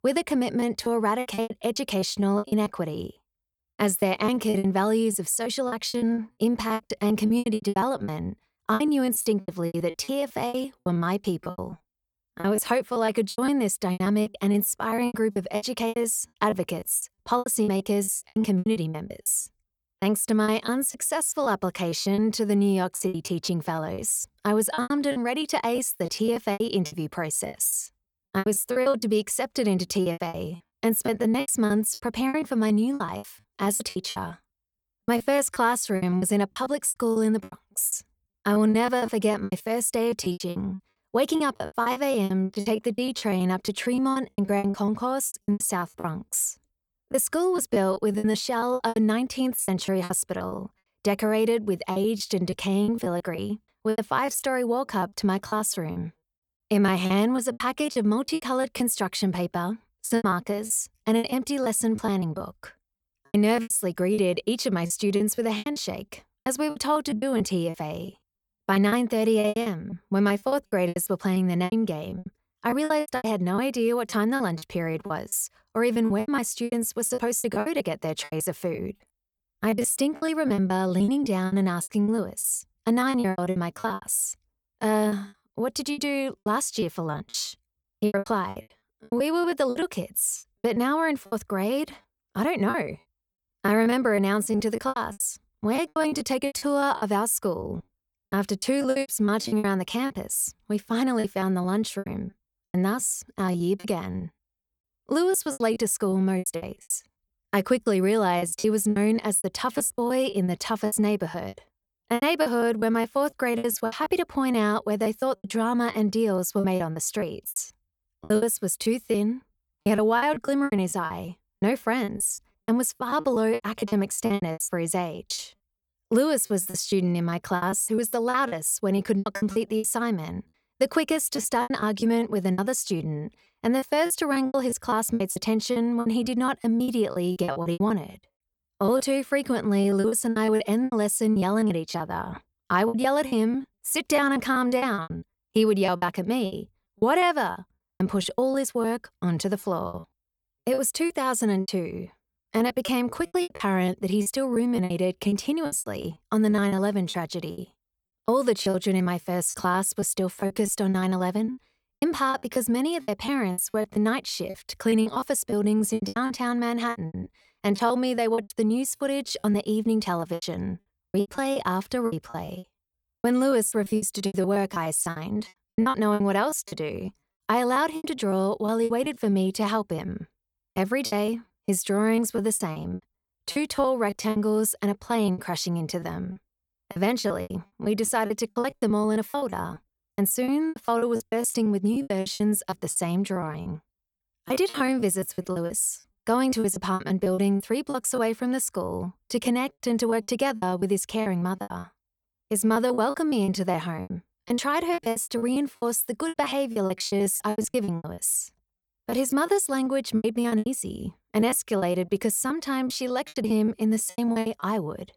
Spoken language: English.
with a commitment to eradicate educational inequity. As they're anchored in values of social action, impact, and community development. I knew instinctively that TFA were my people. I was hopeful I could join this dynamic and inspiring group of educators, advocates, policymakers, and community members. Thanks to my unsuccessful application to the New York City Teaching Fellows, I was armed and ready to ace the TFA interview process. I was thrilled to be accepted into TFA and spent the next months preparing for my new life as a teacher. My first classroom was in a public school in the Bronx. I will never forget my first day of teaching, waking up at 5am to take the D train up to Tremont and Grand Concourse in the South Bronx. The school was built within the shell of a 19th century hospital, decorated with aged and decaying filigree, with a five story walk up to my classroom. In my hand was a package of multicoloured construction paper, some markers, and an empty lesson planning book. I nervously greeted each of my students with a handshake, as we were told to do in TFA. By 9:30 a.m., when my fourth graders were playing the name game, I realized I had no idea what time the lunch period was, or even where my students were supposed to go to get their trays of food. I distinctly remember leaning down and asking Lewis, a nine-year-old in my class, Uh, what did you do last year for lunch? He replied, We were with the little kids, but now we're in fourth grade? I don't know. I remember announcing to the class, we're going to take a tour of our school. After two loops marching around the campus, we finally found the lunchroom, and thus our year began. Lewis was late to school most days. I quickly realised he was known as the toughest boy in the toughest neighbourhood, a neighbourhood where my fourth graders were happy to point out where they thought the drama and deals were made on the streets. Lewis was too thin, he had a wild glimmer in his eye, no friends, and was far below academic standards for his age. Lewis was the student in my class who was the loudest when he could not complete the assignment, the quickest to start an argument with another student, and the first to wrangle his classmates' attention when he did not immediately get what he wanted. All too frequently, Lewis and I would end the lesson yelling at each other. I would yell at him, sit down and calm down. He would yell back at me, whatever, and push all his work onto the floor. It was 2002. And it became quickly apparent that he still ruminated continuously on the 9 11 tragedy. All the children in my first class were still focused on 9 11, in part because many of their parents worked the night shift cleaning office buildings in downtown Manhattan and told me they watched the news footage on the evening television, replay after replay. When Lewis refused to do the work I assigned, and not knowing what else to do, I allowed him to draw while he waited for me to help him. Every day, his drawings were the same two tall rectangles and a plane crashing into them. Eventually, we decided to collect them all in a folder, and soon the folder was bursting with new versions of the same drawing. I did home visits with Lewis, going to his apartment building three blocks away from the school to connect and to work together with his caring mother. His mother welcomed me into their home and tried her best to reinforce the good behaviour lectures I was giving Lewis but his mother's language made me uneasy and escalated because sometimes she lectured him in the same way i would